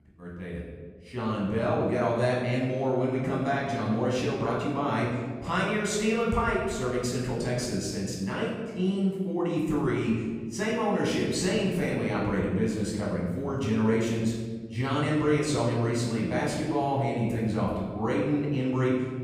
birthday to Sean Bell. We've got all that and more. When we come back, John Morris Show brought to you by Pioneer Steel and Pipe, serving Central Texas since 1943. Same ownership, same family operated business, covering four generations. John Embry, I saw him recently at basketball, handing things off to Braden Embry.